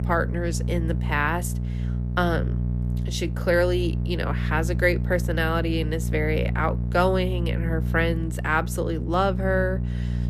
partners in the past um she clearly you know has a great personality and is very outgoing and her friends absolutely love her